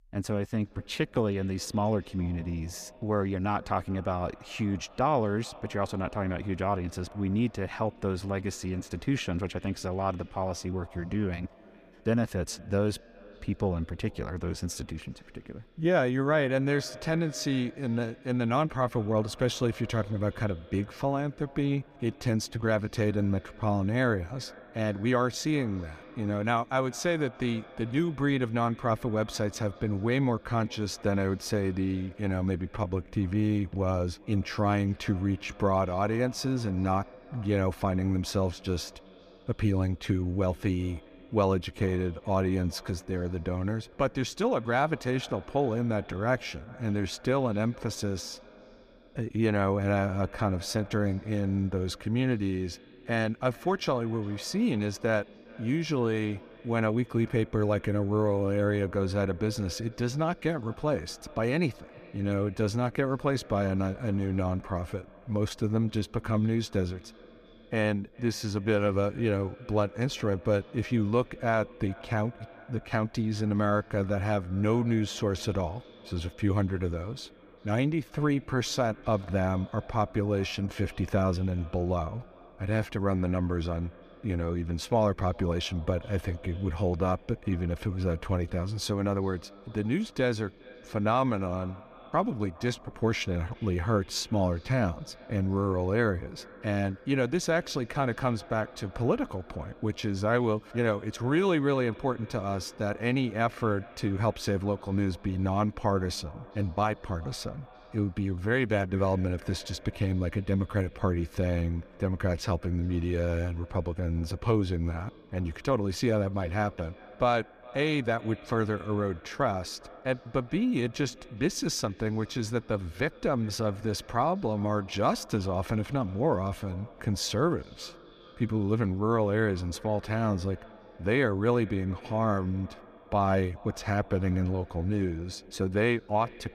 And so I think particularly in these smaller communities where you're not talking about huge dollars, but you're also not talking about huge audiences, we need to help those legacy institutions, which I think is a lot of the policy work you're doing benefits those people in particular, those institutions in particular. Yeah, you're right. And there's a tendency in the in the nonprofit world, especially if you're talking about kind of big philanthropy, it tends to gravitate in metropolitan areas. And we are seeing that. You know Now I would say that the, the new breed of nonprofit websites have been way more conscious than I would say the, you know maybe public TV was in trying to reach broad audiences and not, you know, finding themselves just appealing to wealthy, well-educated audience because they're the donors. But there's still a gravitational pull in that direction. And there's still an emphasis, you know, and a, a kind of centering in those communities. And unfortunately, what we've seen is that usually when a weekly paper, like in a rural area, goes out of business, it does not get replaced by anything. You know, it does not get replaced by a new nonprofit. Most of them just become news deserts. And this is a bit of a, you know, blunt instrument. But if you look at the, count, the counties in America that have no news source at all, so there's a few hundred of those, 93% of them are population 50,000 and below. I'd have to run the numbers on, you know, even smaller population, but I think it would hold up even if it was at twenty thousand. So, in other words, the news desert phenomenon probably disproportionately hurts smaller towns and rural areas. And, you know, this actually kind of comes back to a political point, which is I will, you know, it's really, really important to us that any effort to help save local news be nonpartisan and bipartisan. It would be a very bad development if this just became like a Democratic Party thing, Democrats helping the media and Republicans opposing that. And you could totally see how that might happen. But A, that would further erode trust. And but B, it just misses something, which is that the victims of this problem are just as often, if not more often, conservatives. People who live in rural areas and small towns, like they are really being harmed. By what's happening in local news so they ought to